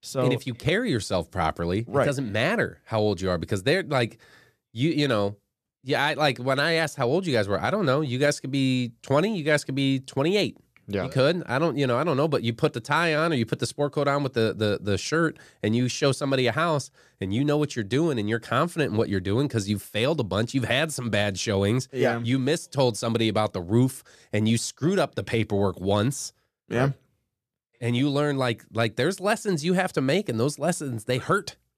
So, and if you carry yourself properly, right. it doesn't matter how old you are because they're like you. You know, yeah. I like when I asked how old you guys were. I don't know. You guys could be twenty. You guys could be twenty eight. Yeah. You could. I don't, you know, I don't know, but you put the tie on or you put the sport coat on with the the the shirt and you show somebody a house and you know what you're doing and you're confident in what you're doing because you've failed a bunch. You've had some bad showings. Yeah. You mistold told somebody about the roof and you screwed up the paperwork once. Yeah. Uh, and you learn like like there's lessons you have to make, and those lessons they hurt